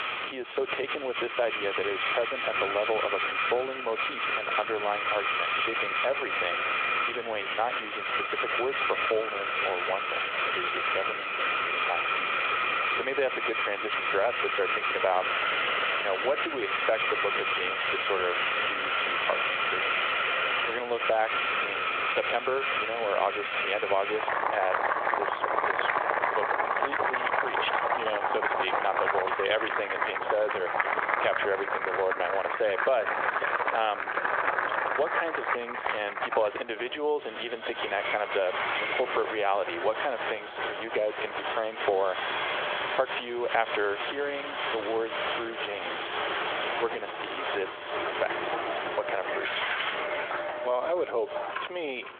He is so taken with this idea that it is present at the level of a controlling motif and underlying argument shaping everything." Even when he's not using specific words for wholeness or oneness, it is his governing and unifying theme. Hmm. So maybe that's a good transition for us to start thinking about, you know, what do we expect the Book of James to sort of do to Parkview Church? We're going to look back in September, you know, or August, the end of August, at this this book completely preached, you know, so to speak. Not that we'll say everything that James says or hmm. capture everything the Lord might want to say, but. Um, what kinds of things can people, as individuals, and even thinking at kind of the the corporate reality, what kind of things are you guys going to be praying for? Parkview, after hearing the word through James, we're going to see this effect. What kind of fruit? Well, I would hope. To me,